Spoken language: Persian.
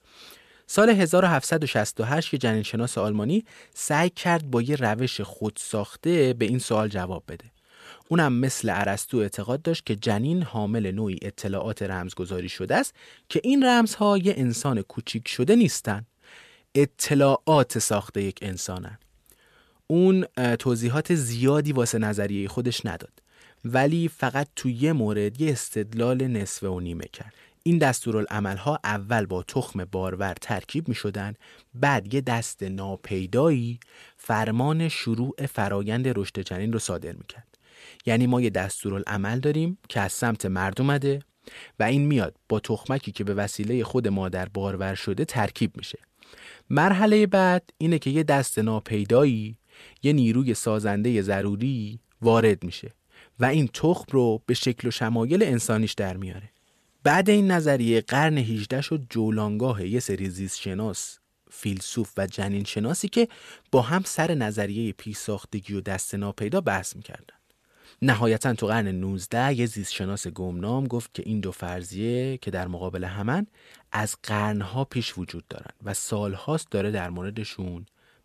سال 1768 که جنین شناس آلمانی سعی کرد با یه روش خود ساخته به این سوال جواب بده. اونم مثل عرستو اعتقاد داشت که جنین حامل نوعی اطلاعات رمزگذاری شده است که این رمزها یه انسان کوچیک شده نیستن. اطلاعات ساخته یک انسانه. اون توضیحات زیادی واسه نظریه خودش نداد. ولی فقط تو یه مورد یه استدلال نصفه و نیمه کرد این دستورالعمل ها اول با تخم بارور ترکیب می شدن بعد یه دست ناپیدایی فرمان شروع فرایند رشد جنین رو صادر می یعنی ما یه دستورالعمل داریم که از سمت مرد اومده و این میاد با تخمکی که به وسیله خود مادر بارور شده ترکیب میشه. مرحله بعد اینه که یه دست ناپیدایی یه نیروی سازنده ضروری وارد میشه و این تخم رو به شکل و شمایل انسانیش در میاره بعد این نظریه قرن 18 شد جولانگاه یه سری زیستشناس فیلسوف و جنین که با هم سر نظریه پی ساختگی و دست ناپیدا بحث میکردن نهایتا تو قرن 19 یه زیستشناس گمنام گفت که این دو فرضیه که در مقابل همن از قرنها پیش وجود دارن و سالهاست داره در موردشون